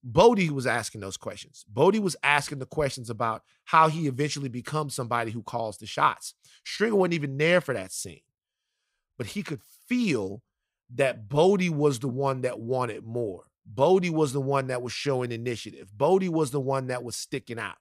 Bodie who was asking those questions. Bodie was asking the questions about how he eventually becomes somebody who calls the shots. Stringer wasn't even there for that scene, but he could feel that Bodie was the one that wanted more. Bodie was the one that was showing initiative. Bodie was the one that was sticking out,